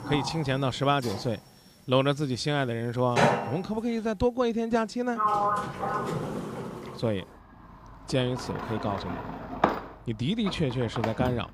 可以清闲到十八九岁，搂着自己心爱的人说：“我们可不可以再多过一天假期呢？”所以，鉴于此，我可以告诉你，你的的确确是在干扰